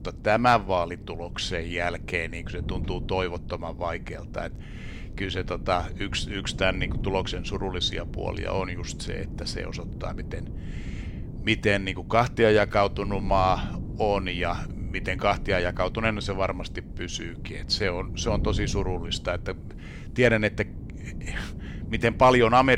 tämän vaalituloksen jälkeen niin se tuntuu toivottoman vaikealta. Että kyllä, se, tota, yksi, yksi tämän niin tuloksen surullisia puolia on just se, että se osoittaa, miten, miten niin kahtia jakautunut maa on ja miten kahtia jakautuneena se varmasti pysyykin. Et se, on, se, on, tosi surullista. Että tiedän, että miten paljon